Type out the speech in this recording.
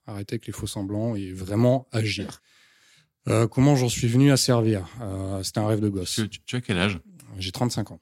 arrêtez avec les faux semblants et vraiment agir. Euh, comment j'en suis venu à servir euh, C'était un rêve de gosse. Tu, tu, tu as quel âge J'ai 35